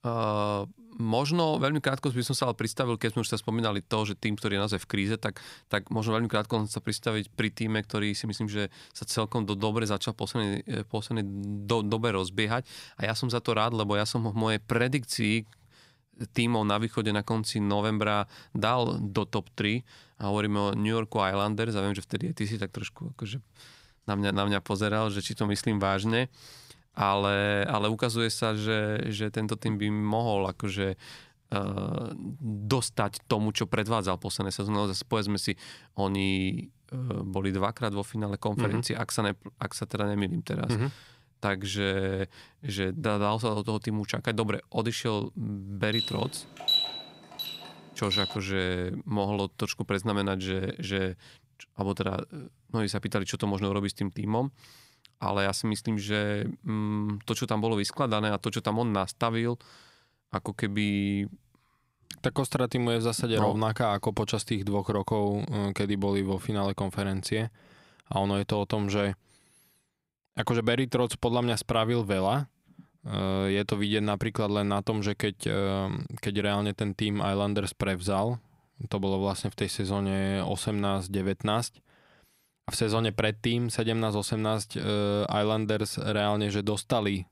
možno veľmi krátko by som sa ale pristavil, keď sme už sa spomínali to, že tým, ktorý je naozaj v kríze, tak, tak možno veľmi krátko by som sa pristaviť pri týme, ktorý si myslím, že sa celkom do dobre začal posledný, dobe rozbiehať. A ja som za to rád, lebo ja som v mojej predikcii týmov na východe na konci novembra dal do top 3. A hovoríme o New Yorku Islanders. A viem, že vtedy aj ty si tak trošku akože na, mňa, na mňa pozeral, že či to myslím vážne. Ale, ale ukazuje sa, že, že tento tím by mohol akože, e, dostať tomu, čo predvádzal posledné sezóny. Zase povedzme si, oni e, boli dvakrát vo finále konferencie, uh-huh. ak, sa ne, ak sa teda nemýlim teraz. Uh-huh. Takže že dal, dal sa od toho týmu čakať. Dobre, odišiel Barry Trotz, čož akože mohlo trošku preznamenať, že, že... Alebo teda, mnohí sa pýtali, čo to možno urobiť s tým tímom. Ale ja si myslím, že to, čo tam bolo vyskladané a to, čo tam on nastavil, ako keby... Tá kostra týmu je v zásade no. rovnaká ako počas tých dvoch rokov, kedy boli vo finále konferencie. A ono je to o tom, že... Akože Barry Troc podľa mňa spravil veľa. Je to vidieť napríklad len na tom, že keď, keď reálne ten tým Islanders prevzal, to bolo vlastne v tej sezóne 18-19, v sezóne predtým, 17-18, Islanders reálne, že dostali